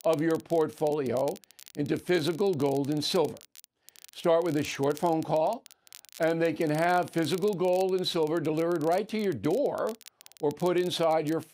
of your portfolio into physical gold and silver. Start with a short phone call, and they can have physical gold and silver delivered right to your door or put inside your